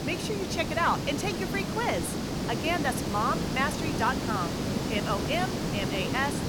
Make sure you check it out and take your free quiz. Again, that's mommastery.com. M O M M A S